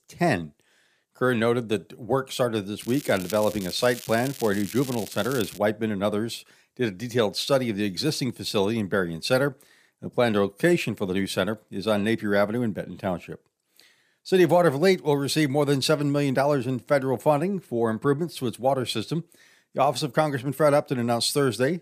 10. Kern noted that work started this week on developing a site plan for a new juvenile center as Whiteman and others did a detailed study of the existing facility in Berrien Center. The planned location for the new center is on Napier Avenue in Benton Township. City of Waterville will receive more than $7 million in federal funding for improvements to its water system the office of congressman fred upton announced thursday